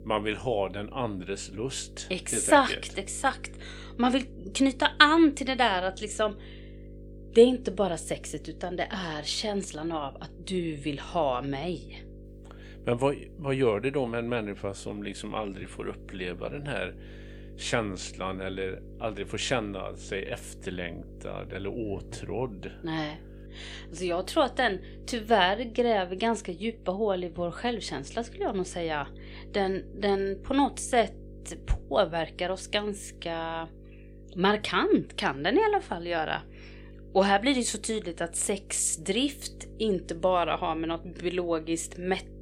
man vill ha den andres lust. Exakt, exakt. Man vill knyta an till det där att... liksom, Det är inte bara sexet utan det är känslan av att du vill ha mig. Men vad, vad gör det då med en människa som liksom aldrig får uppleva den här känslan eller aldrig får känna sig efterlängtad eller åtrådd? Nej. Alltså jag tror att den tyvärr gräver ganska djupa hål i vår självkänsla. skulle jag nog säga. nog den, den på något sätt påverkar oss ganska markant, kan den i alla fall göra. Och Här blir det så tydligt att sexdrift inte bara har med något biologiskt